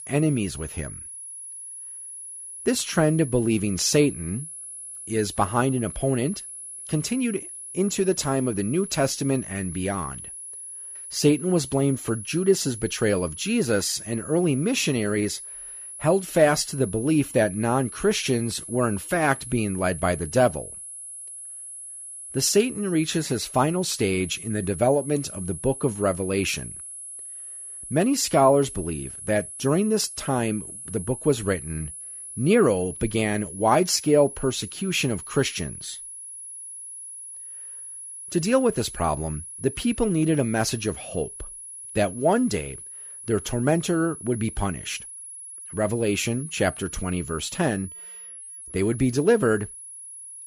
enemies with him. This trend of believing Satan is behind an opponent continued into the time of the New Testament and beyond. Satan was blamed for Judas's betrayal of Jesus and early missionaries held fast to the belief that non-Christians were in fact being led by the devil the satan reaches his final stage in the development of the book of revelation many scholars believe that during this time the book was written nero began wide-scale persecution of christians to deal with this problem the people needed a message of hope that one day their tormentor would be punished. Revelation chapter 20, verse 10. They would be delivered,